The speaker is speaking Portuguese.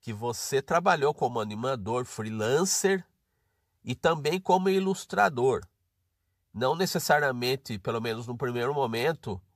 que você trabalhou como animador freelancer e também como ilustrador. Não necessariamente, pelo menos no primeiro momento,